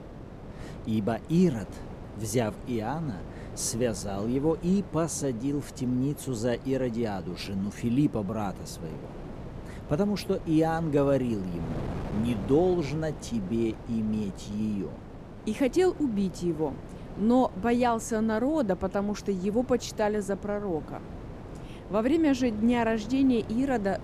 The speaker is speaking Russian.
Ибо Ирод, взяв Иоанна, связал его и посадил в темницу за Иродиаду, жену Филиппа, брата своего. Потому что Иоанн говорил ему, «Не должно тебе иметь ее». И хотел убить его, но боялся народа, потому что его почитали за пророка. Во время же дня рождения Ирода